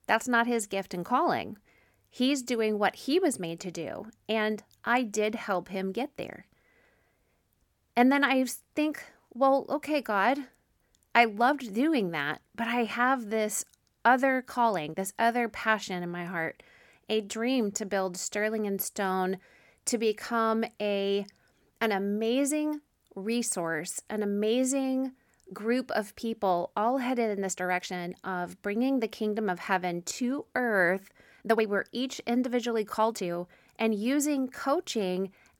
that's not his gift and calling he's doing what he was made to do and i did help him get there and then i think well okay god i loved doing that but i have this other calling this other passion in my heart a dream to build sterling and stone to become a an amazing resource an amazing Group of people all headed in this direction of bringing the kingdom of heaven to earth the way we're each individually called to, and using coaching